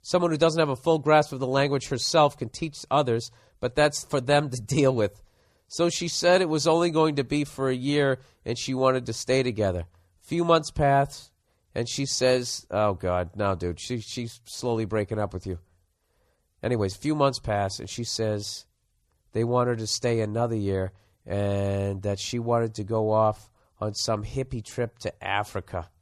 Someone who doesn't have a full grasp of the language herself can teach others, but that's for them to deal with. So she said it was only going to be for a year, and she wanted to stay together. Few months pass, and she says, "Oh God, now, dude, she, she's slowly breaking up with you." Anyways, few months pass, and she says they want her to stay another year, and that she wanted to go off on some hippie trip to Africa.